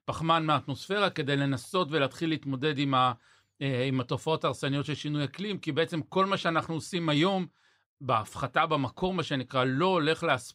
פחמן מהאטמוספירה, כדי לנסות ולהתחיל להתמודד עם, ה, עם התופעות ההרסניות של שינוי אקלים, כי בעצם כל מה שאנחנו עושים היום בהפחתה במקור, מה שנקרא, לא הולך